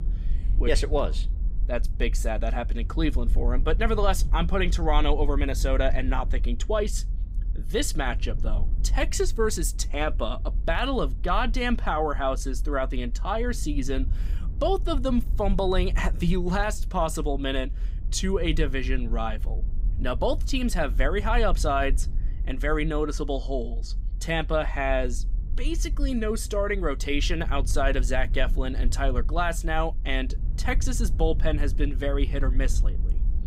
Which, yes, it was. That's big sad that happened in Cleveland for him. But nevertheless, I'm putting Toronto over Minnesota and not thinking twice. This matchup, though, Texas versus Tampa, a battle of goddamn powerhouses throughout the entire season, both of them fumbling at the last possible minute to a division rival. Now, both teams have very high upsides and very noticeable holes. Tampa has basically no starting rotation outside of Zach Gefflin and Tyler Glass now, and Texas's bullpen has been very hit or miss lately.